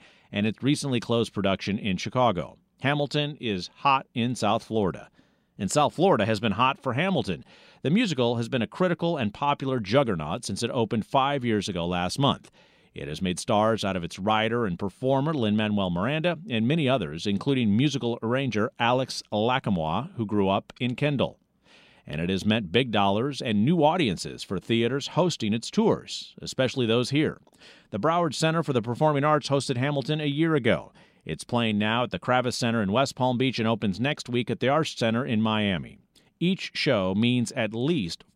and its recently closed production in Chicago. Hamilton is hot in South Florida. And South Florida has been hot for Hamilton. The musical has been a critical and popular juggernaut since it opened 5 years ago last month. It has made stars out of its writer and performer Lin-Manuel Miranda and many others including musical arranger Alex Lacamoire who grew up in Kendall. And it has meant big dollars and new audiences for theaters hosting its tours, especially those here. The Broward Center for the Performing Arts hosted Hamilton a year ago. It's playing now at the Kravis Center in West Palm Beach and opens next week at the Arts Center in Miami. Each show means at least